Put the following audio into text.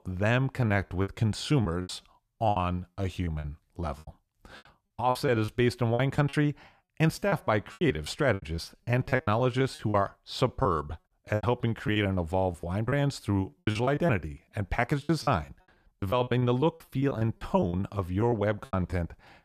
them connect with consumers on a human level. Offset is based in Wine Country and staffed by creative strategists and technologists who are superb at helping create and evolve wine brands through visual identity and package design, developing the look, feel, and tone of your web content.